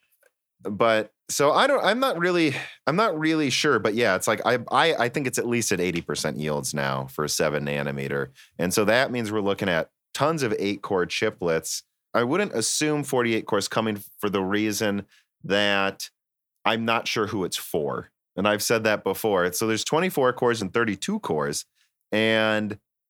But so I don't. I'm not really. I'm not really sure. But yeah, it's like I. I, I think it's at least at eighty percent yields now for a seven nanometer, and so that means we're looking at. Tons of eight core chiplets. I wouldn't assume forty eight cores coming for the reason that I'm not sure who it's for, and I've said that before. So there's twenty four cores and thirty two cores, and